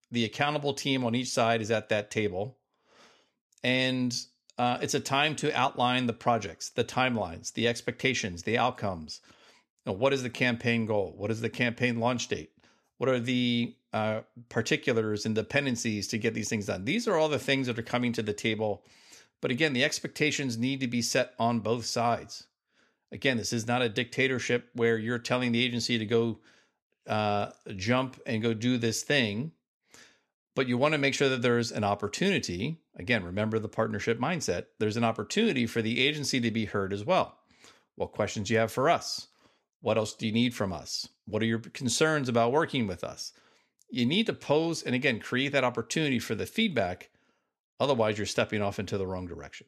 the accountable team on each side is at that table and uh, it's a time to outline the projects the timelines the expectations the outcomes you know, what is the campaign goal what is the campaign launch date what are the uh, particulars and dependencies to get these things done these are all the things that are coming to the table but again, the expectations need to be set on both sides. Again, this is not a dictatorship where you're telling the agency to go uh, jump and go do this thing. But you want to make sure that there's an opportunity. Again, remember the partnership mindset there's an opportunity for the agency to be heard as well. What questions do you have for us? What else do you need from us? What are your concerns about working with us? You need to pose and again, create that opportunity for the feedback. Otherwise, you're stepping off into the wrong